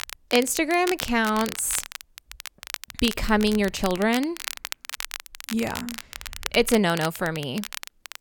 instagram accounts becoming your children yeah it's a no-no for me